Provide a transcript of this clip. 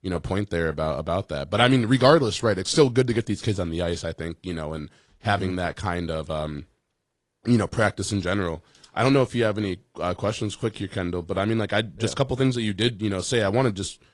you know, point there about about that. But I mean, regardless, right, it's still good to get these kids on the ice. I think you know, and having mm-hmm. that kind of, um, you know, practice in general. I don't know if you have any uh, questions quick here, Kendall, but I mean, like I just a yeah. couple things that you did, you know, say, I want to just,